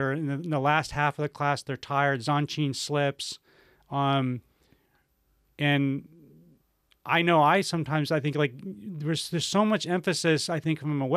in the, in the last half of the class, they're tired. zonchin slips, um, and I know I sometimes I think like there's there's so much emphasis I think from a